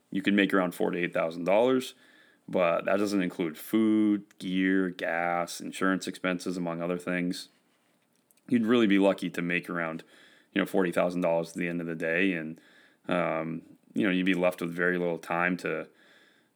you can make around $48000 but that doesn't include food gear gas insurance expenses among other things you'd really be lucky to make around you know $40000 at the end of the day and um, you know you'd be left with very little time to